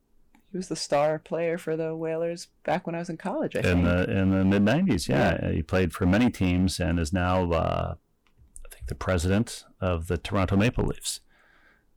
he was the star player for the Whalers back when I was in college I in think. the in the mid 90s yeah. yeah he played for many teams and is now uh I think the president of the Toronto Maple Leafs